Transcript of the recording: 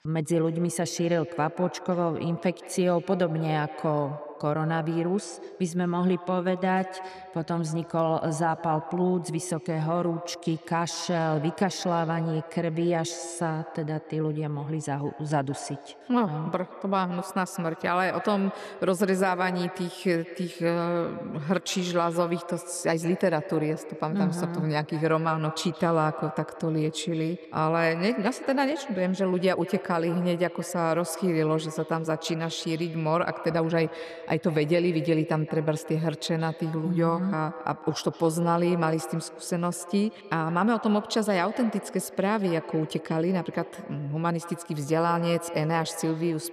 Medzi ľuďmi sa šíril kvapočkovou infekciou, podobne ako koronavírus, by sme mohli povedať. Potom vznikol zápal plúc, vysoké horúčky, kašel, vykašľávanie, krby, až sa teda tí ľudia mohli zahu- zadusiť. No, br, to bola hnusná smrť. Ale o tom rozrezávaní tých, tých uh, žlazových, to aj z literatúry, ja to pamätám, som to v nejakých románoch čítala, ako takto liečili. Ale ne, ja sa teda nečudujem, že ľudia utekali hneď, ako sa rozchýlilo, že sa tam začína šíriť mor, ak teda už aj aj to vedeli, videli tam treba tie na tých ľuďoch a, a, už to poznali, mali s tým skúsenosti. A máme o tom občas aj autentické správy, ako utekali napríklad humanistický vzdelanec Eneáš Silvius